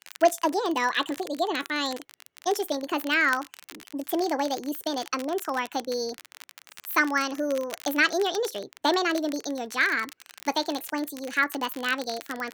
which again, though, I completely get and I find interesting because now, the, to me, the way that you spin it, a mentor could be someone who is not in your industry. They may not even be in your job, but they can explain to you how to best navigate from one